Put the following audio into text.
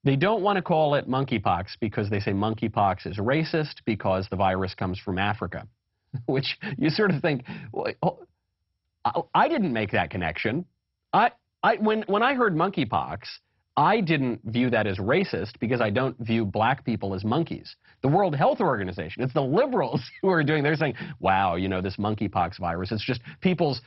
They don't want to call it monkeypox because they say monkeypox is racist because the virus comes from Africa which you sort of think, well, I didn't make that connection. I, I, when, when I heard monkeypox, I didn't view that as racist because I don't view black people as monkeys. The World Health Organization, it's the liberals who are doing, they're saying, wow, you know, this monkeypox virus, it's just people's